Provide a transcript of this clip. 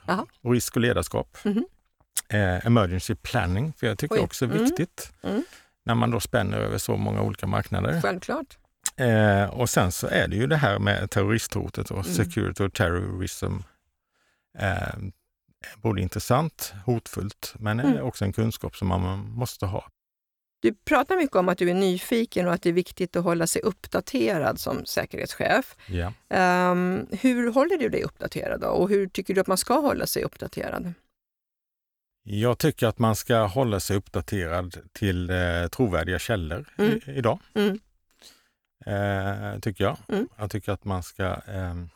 Aha. risk och ledarskap. Mm. Eh, emergency planning, för jag tycker det också är viktigt mm. Mm. när man då spänner över så många olika marknader. Självklart. Eh, och sen så är det ju det här med terroristhotet och mm. security och terrorism. Eh, både intressant, hotfullt, men mm. eh, också en kunskap som man måste ha. Du pratar mycket om att du är nyfiken och att det är viktigt att hålla sig uppdaterad som säkerhetschef. Ja. Eh, hur håller du dig uppdaterad då? Och hur tycker du att man ska hålla sig uppdaterad? Jag tycker att man ska hålla sig uppdaterad till eh, trovärdiga källor mm. i, idag. Mm. Eh, tycker Jag mm. Jag tycker att man ska